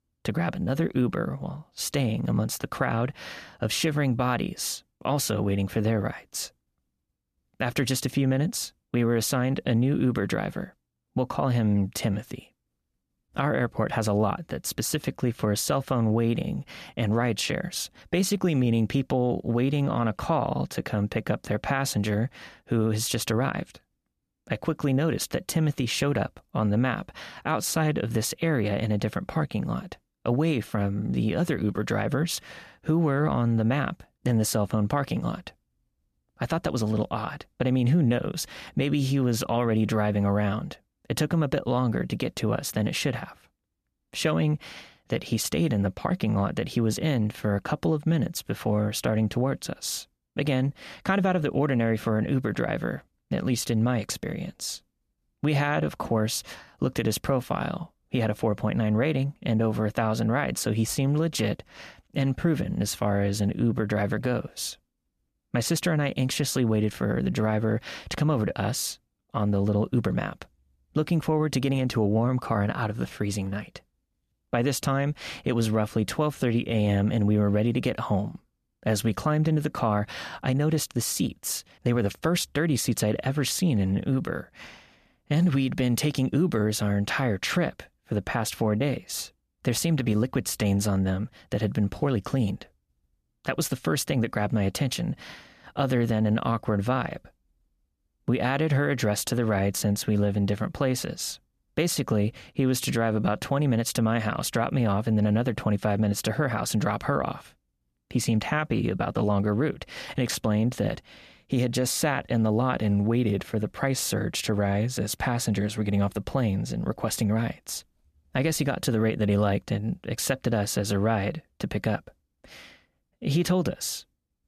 to grab another Uber while staying amongst the crowd of shivering bodies also waiting for their rides. After just a few minutes, we were assigned a new Uber driver. We'll call him Timothy. Our airport has a lot that's specifically for cell phone waiting and ride shares, basically meaning people waiting on a call to come pick up their passenger who has just arrived. I quickly noticed that Timothy showed up on the map outside of this area in a different parking lot, away from the other Uber drivers who were on the map in the cell phone parking lot. I thought that was a little odd, but I mean, who knows? Maybe he was already driving around. It took him a bit longer to get to us than it should have. Showing that he stayed in the parking lot that he was in for a couple of minutes before starting towards us. Again, kind of out of the ordinary for an Uber driver, at least in my experience. We had, of course, looked at his profile. He had a 4.9 rating and over a thousand rides, so he seemed legit and proven as far as an Uber driver goes. My sister and I anxiously waited for the driver to come over to us on the little Uber map, looking forward to getting into a warm car and out of the freezing night. By this time, it was roughly 1230 a.m. and we were ready to get home. As we climbed into the car, I noticed the seats. They were the first dirty seats I'd ever seen in an Uber. And we'd been taking Ubers our entire trip for the past four days. There seemed to be liquid stains on them that had been poorly cleaned. That was the first thing that grabbed my attention, other than an awkward vibe. We added her address to the ride since we live in different places. Basically, he was to drive about 20 minutes to my house, drop me off, and then another 25 minutes to her house and drop her off. He seemed happy about the longer route and explained that he had just sat in the lot and waited for the price surge to rise as passengers were getting off the planes and requesting rides. I guess he got to the rate that he liked and accepted us as a ride to pick up. He told us,